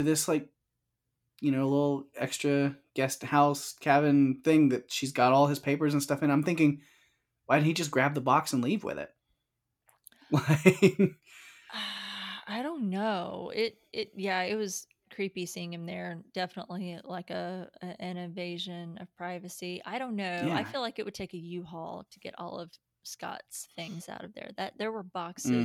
this like you know little extra guest house cabin thing that she's got all his papers and stuff in. I'm thinking why did he just grab the box and leave with it like... I don't know it it yeah it was creepy seeing him there definitely like a an invasion of privacy I don't know yeah. I feel like it would take a u-haul to get all of Scott's things out of there. That there were boxes